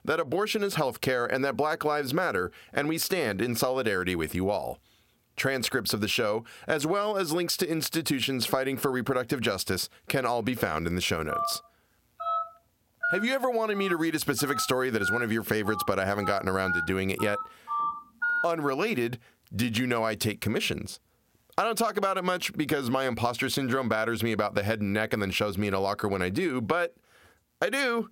that abortion is healthcare and that black lives matter, and we stand in solidarity with you all. Transcripts of the show, as well as links to institutions fighting for reproductive justice, can all be found in the show notes have you ever wanted me to read a specific story that is one of your favorites but i haven't gotten around to doing it yet unrelated did you know i take commissions i don't talk about it much because my imposter syndrome batters me about the head and neck and then shows me in a locker when i do but i do